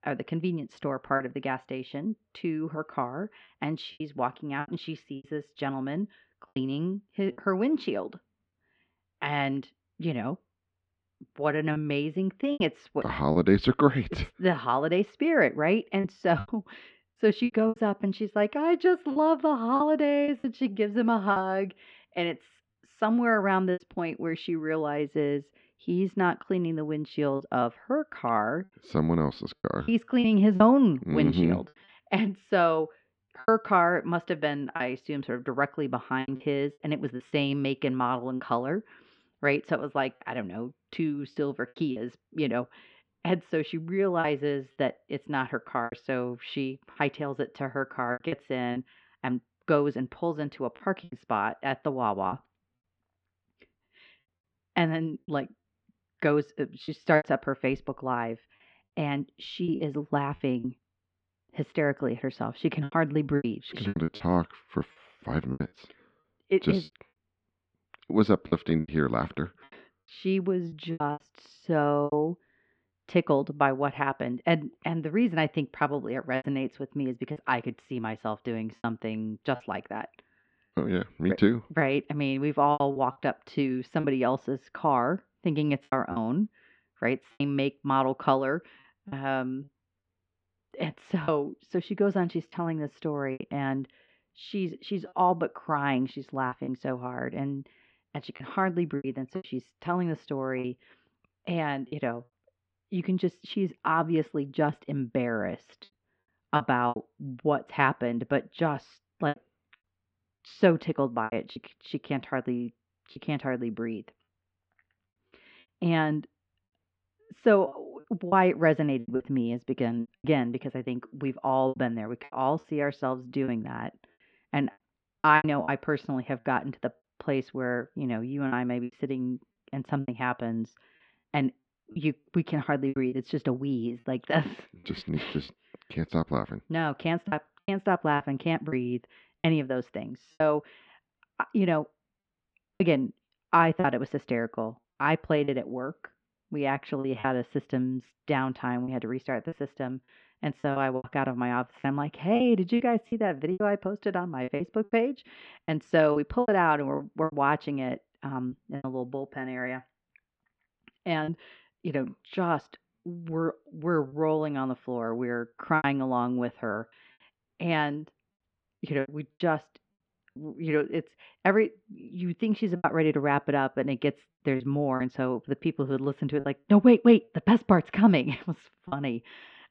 or the convenience store part of the gas station, to her car. And she's walking out, and she sees this gentleman cleaning his, her windshield and you know what an amazing thing it's what the holidays are great the holiday spirit right and so so she goes up and she's like i just love the holidays and she gives him a hug and it's somewhere around this point where she realizes he's not cleaning the windshield of her car someone else's car he's cleaning his own windshield mm-hmm. and so her car must have been, I assume, sort of directly behind his, and it was the same make and model and color, right? So it was like I don't know, two silver Kias, you know. And so she realizes that it's not her car, so she hightails it to her car, gets in, and goes and pulls into a parking spot at the Wawa, and then like goes, she starts up her Facebook Live, and she is laughing hysterically at herself. She can hardly breathe. She can she, hardly talk for five minutes. It just is, it was uplifting to hear laughter. She was just so tickled by what happened. And and the reason I think probably it resonates with me is because I could see myself doing something just like that. Oh yeah. Me R- too. Right. I mean we've all walked up to somebody else's car thinking it's our own, right? Same make model color. Um and so, so she goes on. She's telling the story, and she's she's all but crying. She's laughing so hard, and and she can hardly breathe. And so she's telling the story, and you know, you can just. She's obviously just embarrassed about what's happened, but just like so tickled by it, she she can't hardly she can't hardly breathe, and so why it resonated with me is begin, again because i think we've all been there we could all see ourselves doing that and i know i personally have gotten to the place where you know you and i may be sitting and something happens and you we can hardly breathe it's just a wheeze like this just, just can't stop laughing no can't stop can't stop laughing can't breathe any of those things so you know again i thought it was hysterical i played it at work we actually had a systems downtime. We had to restart the system. And so I walk out of my office and I'm like, hey, did you guys see that video I posted on my Facebook page? And so we pull it out and we're, we're watching it um, in the little bullpen area. And, you know, just we're, we're rolling on the floor. We're crying along with her. And, you know, we just you know, it's every you think she's about ready to wrap it up and it gets there's more. And so the people who had listened to it like, no, wait, wait, the best part's coming. It was funny.